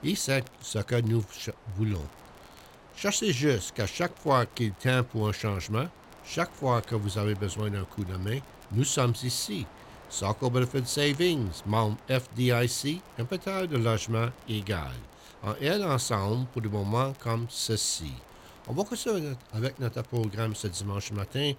et c'est ce que nous voulons. Cherchez juste qu'à chaque fois qu'il y a temps pour un changement, chaque fois que vous avez besoin d'un coup de main, nous sommes ici. Soccer Savings, membre FDIC, un peu de logement égal. En elle ensemble, pour le moment, comme ceci. On va commencer avec notre programme ce dimanche matin.